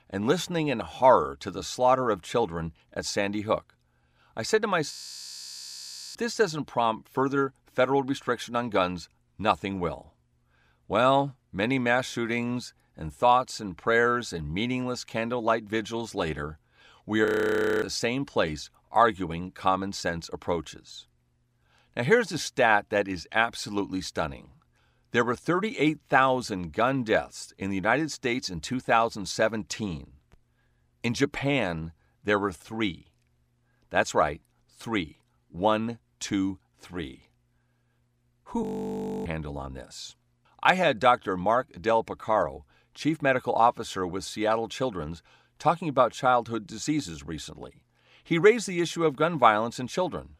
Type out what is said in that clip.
and listening in horror to the slaughter of children at sandy hook i said to myself if this doesn't prompt further federal restriction on guns nothing will well many mass shootings and thoughts and prayers and meaningless candlelight vigils later we are the same place Arguing common sense approaches. Now, here's a stat that is absolutely stunning. There were 38,000 gun deaths in the United States in 2017. In Japan, there were three. That's right, three. One, two, three. Who handle on this? I had Dr. Mark Del Picaro, Chief Medical Officer with Seattle Children's, talking about childhood diseases recently. He raised the issue of gun violence in children.